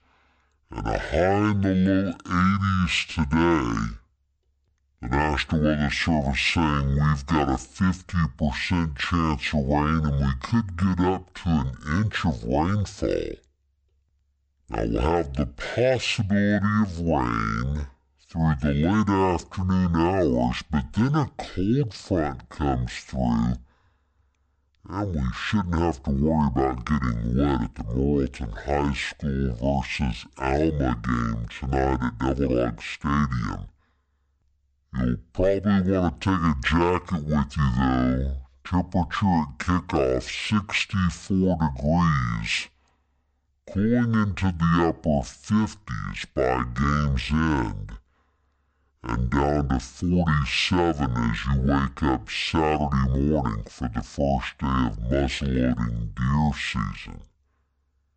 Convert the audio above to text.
and a high in the low 80s today. The National Weather Service saying we've got a 50% chance of rain and we could get up to an inch of rainfall. Now, we'll have the possibility of rain through the late afternoon hours, but then a cold front comes through and we shouldn't have to worry about getting wet at the Moralton High School versus Alma game tonight at Devil Dog Stadium. You'll probably want to take a jacket with you though. Temperature at kickoff 64 degrees, cooling into the upper 50s by game's end, and down to 47 as you wake up Saturday morning for the first day of muzzleloading deer season.